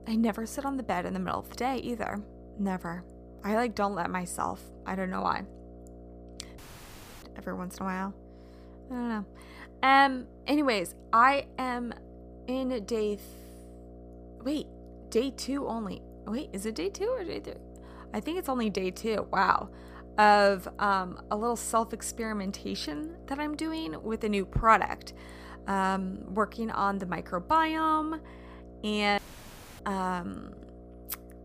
I never sit on the bed in the middle of the day either. Never. I like don't let myself. I don't know why. every once in a while. I don't know. Um anyways, I am in day th- Wait, day 2 only. Wait, is it day 2 or day 3? I think it's only day 2, wow, of um a little self-experimentation that I'm doing with a new product. Um working on the microbiome and um